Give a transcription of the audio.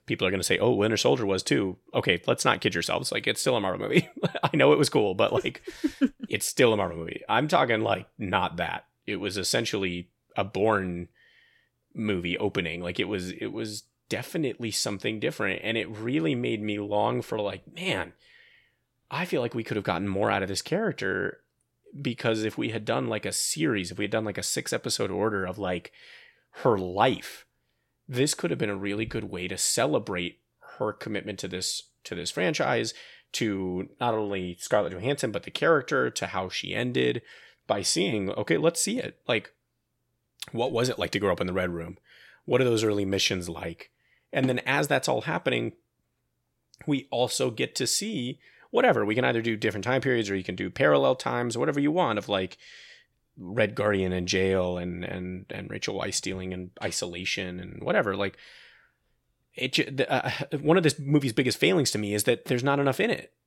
people are gonna say oh winter soldier was too okay let's not kid yourselves like it's still a marvel movie i know it was cool but like it's still a marvel movie i'm talking like not that it was essentially a born movie opening like it was it was definitely something different and it really made me long for like man i feel like we could have gotten more out of this character because if we had done like a series if we had done like a 6 episode order of like her life this could have been a really good way to celebrate her commitment to this to this franchise to not only Scarlett Johansson but the character to how she ended by seeing okay let's see it like what was it like to grow up in the red room what are those early missions like and then as that's all happening we also get to see Whatever we can either do different time periods, or you can do parallel times, or whatever you want. Of like Red Guardian in jail, and and and Rachel Weiss stealing and isolation and whatever. Like it, uh, one of this movie's biggest failings to me is that there's not enough in it,